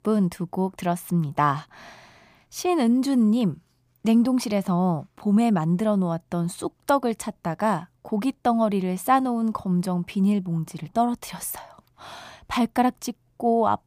두곡 들었습니다. 신은주님 냉동실에서 봄에 만들어 놓았던 쑥떡을 찾다가 고깃덩어리를 싸놓은 검정 비닐봉지를 떨어뜨렸어요. 발가락 찢고